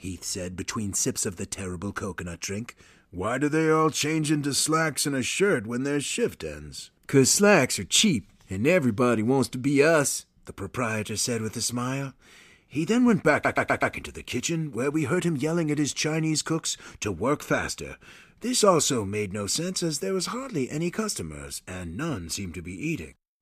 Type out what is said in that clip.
heath said between sips of the terrible coconut drink why do they all change into slacks and a shirt when their shift ends because slacks are cheap and everybody wants to be us the proprietor said with a smile he then went back into the kitchen where we heard him yelling at his chinese cooks to work faster this also made no sense as there was hardly any customers and none seemed to be eating.